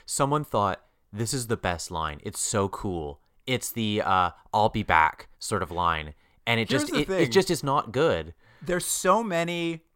someone thought this is the best line it's so cool it's the uh i'll be back sort of line and it Here's just it, it just is not good there's so many